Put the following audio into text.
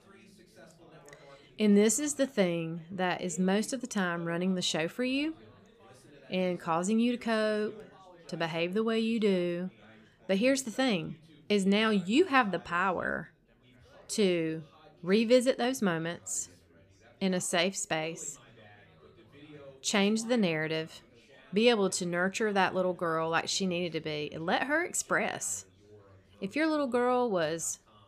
And this is the thing that is most of the time running the show for you and causing you to cope, to behave the way you do. But here's the thing, is now you have the power to revisit those moments. In a safe space, change the narrative, be able to nurture that little girl like she needed to be, and let her express. If your little girl was